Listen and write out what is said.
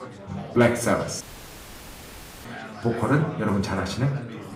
블랙 사바스 보컬은 여러분 잘 아시는